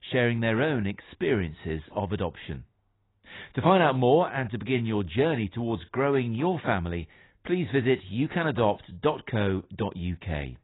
sharing their own experiences of adoption. To find out more and to begin your journey towards growing your family, please visit youcanadopt.co.uk.